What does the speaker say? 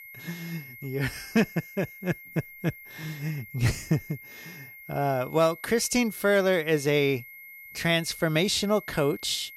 Uh, well, Christine Furler is a transformational coach,